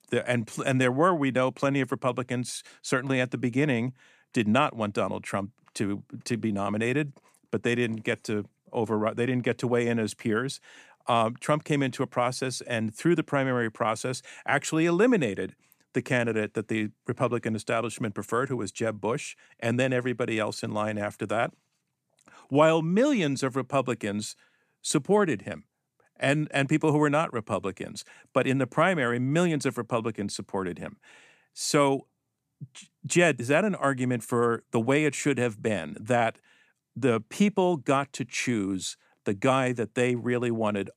pl- and there were, we know, plenty of Republicans. Certainly, at the beginning, did not want Donald Trump to, to be nominated, but they didn't get to over- They didn't get to weigh in as peers. Uh, Trump came into a process and through the primary process actually eliminated the candidate that the Republican establishment preferred, who was Jeb Bush, and then everybody else in line after that, while millions of Republicans supported him and and people who were not republicans but in the primary millions of republicans supported him so jed is that an argument for the way it should have been that the people got to choose the guy that they really wanted